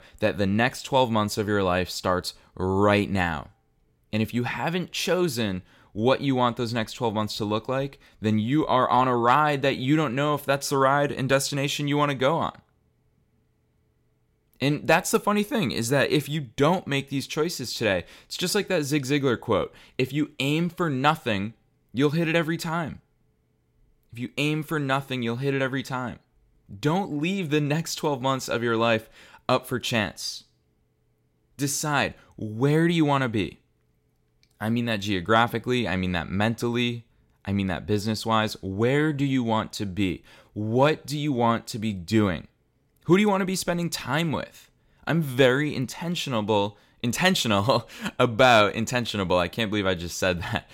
that the next 12 months of your life starts right now. And if you haven't chosen what you want those next 12 months to look like, then you are on a ride that you don't know if that's the ride and destination you want to go on. And that's the funny thing is that if you don't make these choices today, it's just like that Zig Ziglar quote if you aim for nothing, you'll hit it every time if you aim for nothing you'll hit it every time don't leave the next 12 months of your life up for chance decide where do you want to be i mean that geographically i mean that mentally i mean that business wise where do you want to be what do you want to be doing who do you want to be spending time with i'm very intentionable Intentional about intentionable. I can't believe I just said that.